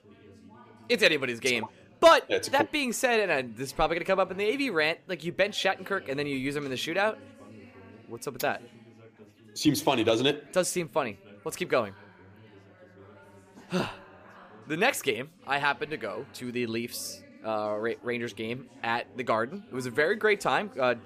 it's anybody's it's game. Fun. But yeah, that cool. being said, and this is probably going to come up in the AV rant, like you bench Shattenkirk and then you use him in the shootout. What's up with that? Seems funny, doesn't it? it does seem funny. Let's keep going. the next game, I happened to go to the Leafs uh, Ra- Rangers game at the Garden. It was a very great time. Uh,